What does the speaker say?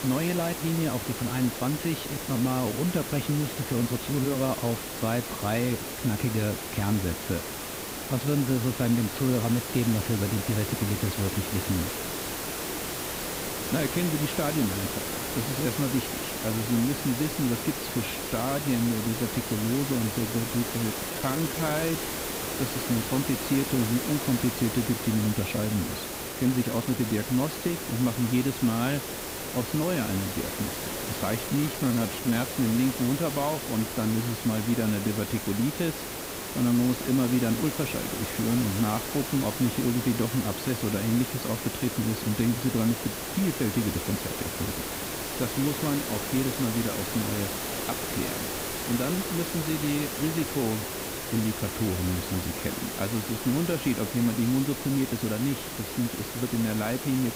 neue Leitlinie, auch die von 21, jetzt nochmal runterbrechen müsste für unsere Zuhörer auf zwei, drei knackige Kernsätze. Was würden Sie sozusagen dem Zuhörer mitgeben, was er über die Divertikulitis wirklich wissen muss? Kennen Sie die Stadieneinteilung? Das ist erstmal wichtig. Also Sie müssen wissen, was gibt es für Stadien der Divertikulose und der Krankheit, dass es eine komplizierte und eine unkomplizierte gibt, die man unterscheiden muss. Kennen Sie sich aus mit der Diagnostik und machen jedes Mal aufs Neue eine Diagnostik. Es reicht nicht, man hat Schmerzen im linken Unterbauch und dann ist es mal wieder eine Divertikulitis. Sondern man muss immer wieder einen Ultraschall durchführen und nachgucken, ob nicht irgendwie doch ein Abszess oder Ähnliches aufgetreten ist. Und denken Sie dran, es gibt vielfältige Differenzialdiagnosen. Das muss man auch jedes Mal wieder aufs Neue abklären. Und dann müssen Sie die Risikoindikatoren müssen Sie kennen. Also es ist ein Unterschied, ob jemand immunsupprimiert ist oder nicht. Das sind, es wird in der Leitlinie